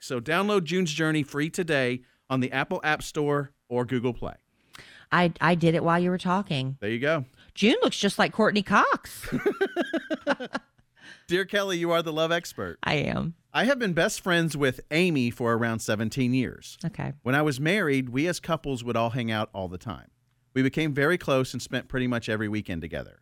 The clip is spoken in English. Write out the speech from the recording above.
So download June's Journey free today on the Apple App Store or Google Play. I I did it while you were talking. There you go. June looks just like Courtney Cox. Dear Kelly, you are the love expert. I am. I have been best friends with Amy for around 17 years. Okay. When I was married, we as couples would all hang out all the time. We became very close and spent pretty much every weekend together.